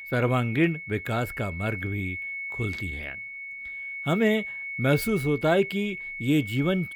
सर्वांगीण विकास का मार्ग भी खुलती है हमें महसूस होता है कि ये जीवन